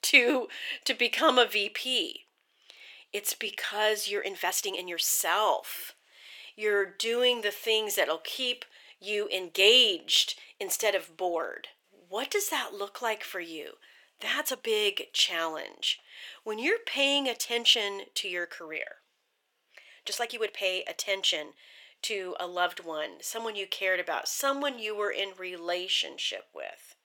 to to become a vp it's because you're investing in yourself you're doing the things that'll keep you engaged instead of bored what does that look like for you that's a big challenge when you're paying attention to your career just like you would pay attention to a loved one, someone you cared about, someone you were in relationship with.